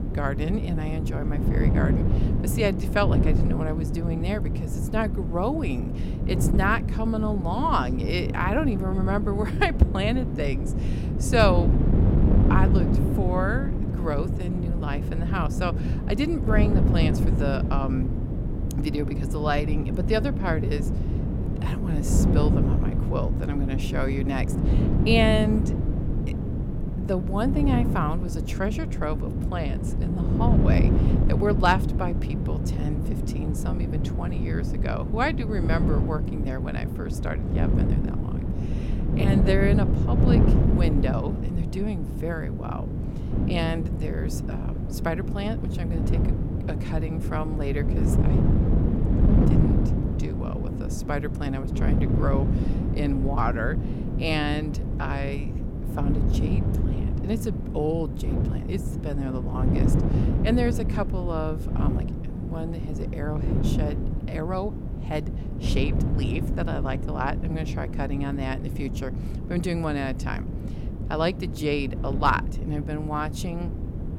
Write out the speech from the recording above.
garden and I enjoy my fairy garden. But see, I felt like I didn't know what I was doing there because it's not growing. It's not coming along. It, I don't even remember where I planted things. So I looked for growth and new life in the house. So I didn't bring the plants for the um, video because the lighting, but the other part is. I don't want to spill them on my quilt that I'm going to show you next. And the one thing I found was a treasure trove of plants in the hallway that were left by people 10, 15, some even 20 years ago, who I do remember working there when I first started. Yeah, I've been there that long. And they're in a public window and they're doing very well. And there's a spider plant, which I'm going to take a, a cutting from later because I didn't. Do well, with a spider plant I was trying to grow in water, and I found a jade plant, and it's an old jade plant, it's been there the longest. And there's a couple of, um, like one that has an arrow, shed, arrow head shaped leaf that I like a lot. I'm going to try cutting on that in the future, but I'm doing one at a time. I like the jade a lot, and I've been watching